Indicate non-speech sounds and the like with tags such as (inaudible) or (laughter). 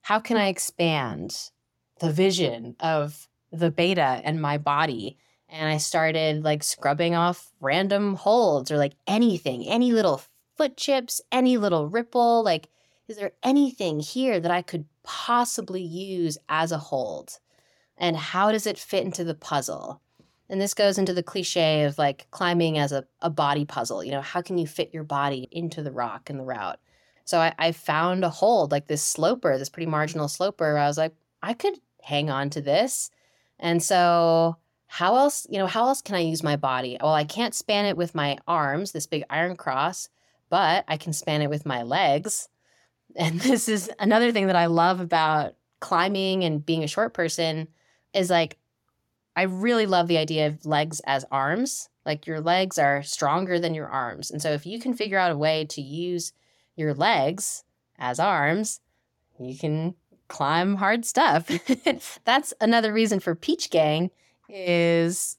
how can i expand the vision of the beta and my body and i started like scrubbing off random holds or like anything any little foot chips any little ripple like is there anything here that i could possibly use as a hold and how does it fit into the puzzle? And this goes into the cliche of like climbing as a, a body puzzle. You know, how can you fit your body into the rock and the route? So I, I found a hold, like this sloper, this pretty marginal sloper. I was like, I could hang on to this. And so, how else, you know, how else can I use my body? Well, I can't span it with my arms, this big iron cross, but I can span it with my legs. And this is another thing that I love about climbing and being a short person is like I really love the idea of legs as arms like your legs are stronger than your arms and so if you can figure out a way to use your legs as arms you can climb hard stuff (laughs) that's another reason for peach gang is